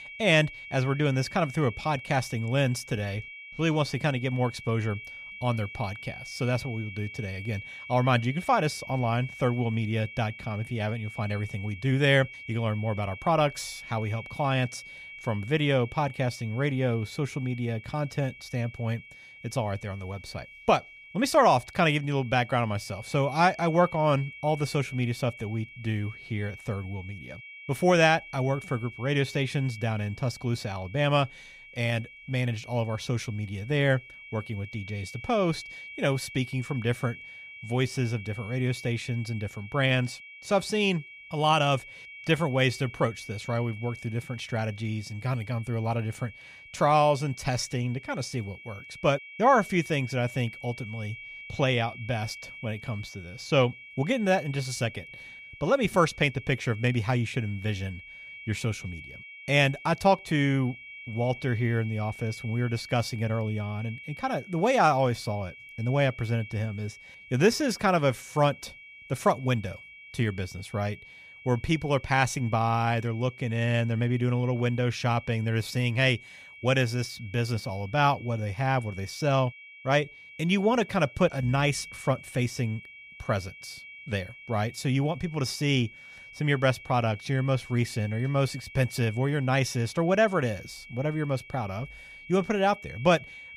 And as we're doing this kind of through a podcasting lens today, really wants to kind of get more exposure on their podcast. So that's what we will do today. Again, I'll remind you, you can find us online, thirdwillmedia.com. If you haven't, you'll find everything we do there. You can learn more about our products, how we help clients from video, podcasting, radio, social media content standpoint. It's all right there on the website. But let me start off, to kind of giving you a little background on myself. So I, I work on all the social media stuff that we do here at Third Wheel Media. Before that, I worked for a group of radio stations down in Tuscaloosa, Alabama, and managed all of our social media there, working with DJs to post, you know, speaking from different voices of different radio stations and different brands. So I've seen a lot of. Different ways to approach this, right? We've worked through different strategies and kind of gone through a lot of different trials and testing to kind of see what works. But there are a few things that I think ultimately play out best when it comes to this. So we'll get into that in just a second. But let me first paint the picture of maybe how you should envision your social media. And I talked to Walter here in the office when we were discussing it early on, and, and kind of the way I always saw it and the way I presented it to him is you know, this is kind of a front, the front window to your business, right? where people are passing by they're looking in they're maybe doing a little window shopping they're just seeing hey what is this business all about what do they have what do they sell right and you want to kind of put a nice front facing presence there right so you want people to see some of your best products your most recent or your most expensive or your nicest or whatever it is whatever you're most proud of you want to put it out there but